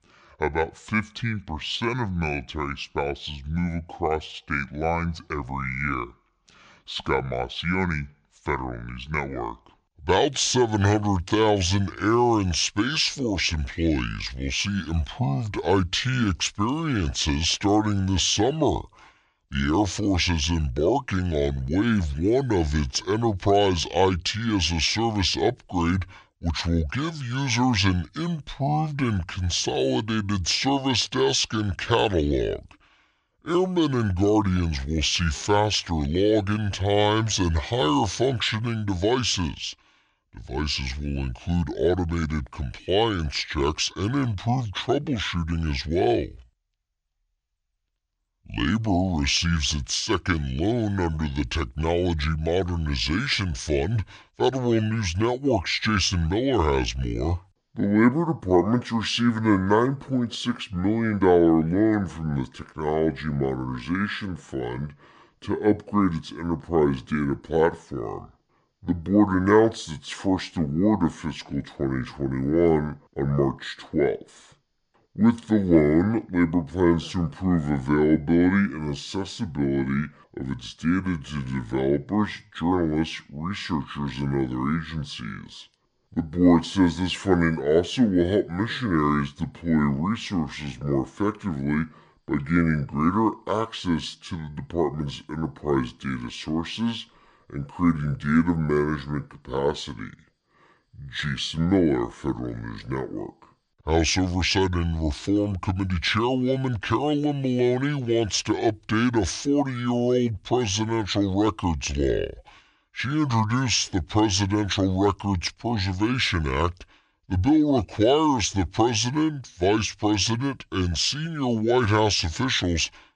About 15% of military spouses move across state lines every year. Scott Massioni, Federal News Network. About 700,000 Air and Space Force employees will see improved IT experiences starting this summer. The Air Force is embarking on wave one of its enterprise IT as a service upgrade, which will give users an improved and consolidated service desk and catalog. Airmen and guardians will see faster login times and higher functioning devices. Devices will include automated compliance checks and improved troubleshooting as well. Labor receives its second loan under the Technology Modernization Fund. Federal News Network's Jason Miller has more. The Labor Department's receiving a $9.6 million loan from the Technology Modernization Fund to upgrade its enterprise data platform. The board announced its first award of fiscal 2021 on March 12th. With the loan, Labor plans to improve availability and accessibility of its data to developers, journalists, researchers, and other agencies. The board says this funding also will help missionaries deploy resources more effectively by gaining greater access to the department's enterprise data sources and creating data management capacity. Jason Miller, Federal News Network. House Oversight and Reform Committee Chairwoman Carolyn Maloney wants to update a 40 year old presidential records law. She introduced the Presidential Records Preservation Act. The bill requires the president, vice president, and senior White House officials